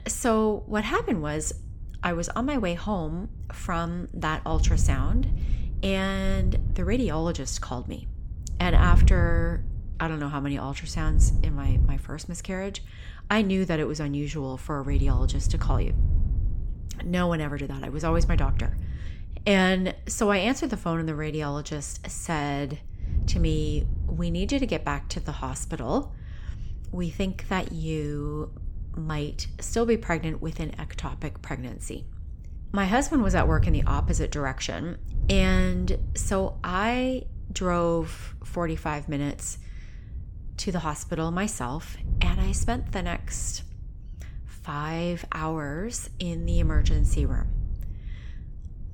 so what happened was I was on my way home from that ultrasound and the radiologist called me. And after I don't know how many ultrasounds in my my first miscarriage. I knew that it was unusual for a radiologist to call you. No one ever did that. I was always my doctor. And so I answered the phone and the radiologist said to me, "We need you to get back to the hospital. We think that you might still be pregnant with an ectopic pregnancy." My husband was at work in the opposite direction, and so I drove 45 minutes to the hospital myself, and I spent the next five hours in the emergency room.